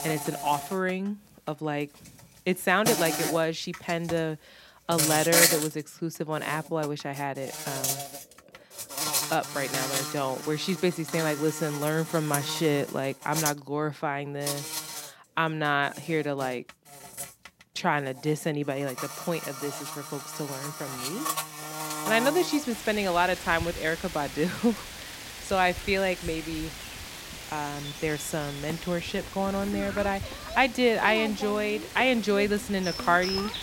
and it's an offering of like, it sounded like it was she penned a a letter that was exclusive on Apple I wish I had it um, up right now but I don't where she's basically saying like listen learn from my shit like I'm not glorifying this I'm not here to like trying to diss anybody like the point of this is for folks to learn from me and I know that she's been spending a lot of time with Erica Badu so I feel like maybe um, there's some mentorship going on there but I I did I enjoyed I enjoy listening to Cardi